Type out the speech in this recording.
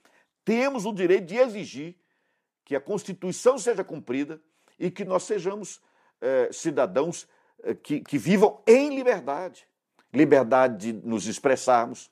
temos o direito de exigir que a Constituição seja cumprida e que nós sejamos eh, cidadãos. Que, que vivam em liberdade, liberdade de nos expressarmos,